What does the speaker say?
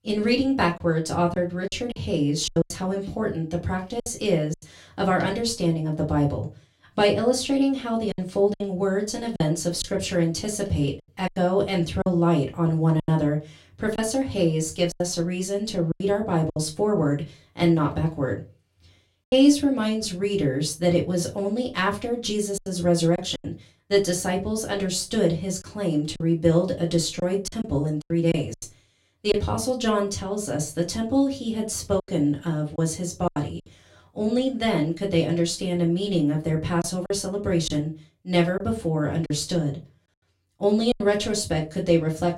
In Reading Backwards, author Richard Hayes shows how important the practice is of our understanding of the Bible. By illustrating how the unfolding words and events of Scripture anticipate, echo, and throw light on one another, Professor Hayes gives us a reason to read our Bibles forward and not backward. Hayes reminds readers that it was only after Jesus' resurrection that disciples understood his claim to rebuild a destroyed temple in three days. The Apostle John tells us the temple he had spoken of was his body. Only then could they understand a meaning of their Passover celebration never before understood. Only in retrospect could they